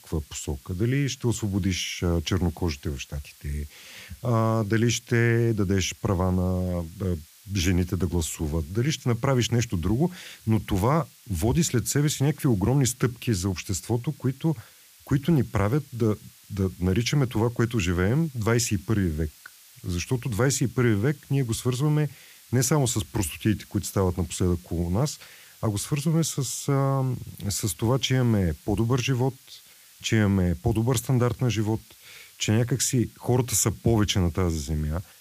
посока, дали ще освободиш чернокожите в щатите, дали ще дадеш права на жените да гласуват, дали ще направиш нещо друго, но това води след себе си някакви огромни стъпки за обществото, които, които ни правят да да наричаме това, което живеем 21 век. Защото 21 век ние го свързваме не само с простотиите, които стават напоследък около нас, а го свързваме с, а, с това, че имаме по-добър живот, че имаме по-добър стандарт на живот, че някакси хората са повече на тази Земя,